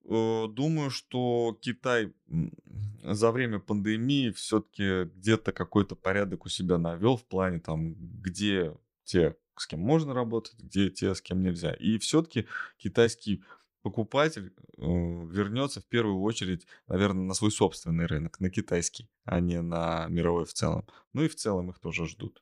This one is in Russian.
э, думаю, что Китай за время пандемии все-таки где-то какой-то порядок у себя навел в плане там, где те с кем можно работать, где те, с кем нельзя. И все-таки китайский покупатель вернется в первую очередь, наверное, на свой собственный рынок, на китайский, а не на мировой в целом. Ну и в целом их тоже ждут.